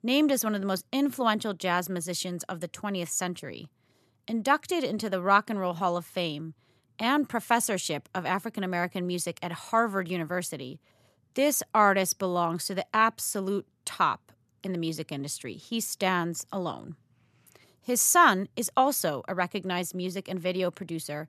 named as one of the most influential jazz musicians of the 20th century, inducted into the Rock and Roll Hall of Fame and professorship of African-American music at Harvard University, this artist belongs to the absolute top in the music industry. He stands alone. His son is also a recognized music and video producer